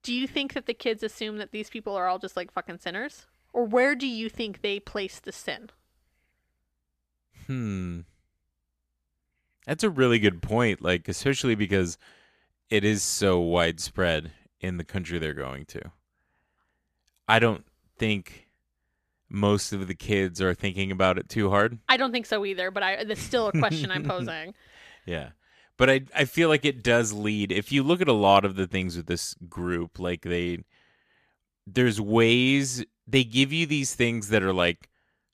Do you think that the kids assume that these people are all just like fucking sinners? Or where do you think they place the sin? Hmm. That's a really good point. Like, especially because it is so widespread in the country they're going to. I don't think. Most of the kids are thinking about it too hard. I don't think so either, but I. There's still a question I'm posing. Yeah, but I. I feel like it does lead. If you look at a lot of the things with this group, like they, there's ways they give you these things that are like